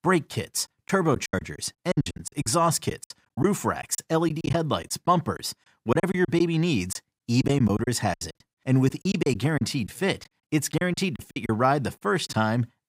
Brake kits, turbochargers, engines, exhaust kits, roof racks, LED headlights, bumpers, whatever your baby needs, eBay Motors has it. And with eBay Guaranteed Fit, it's guaranteed to fit your ride the first time,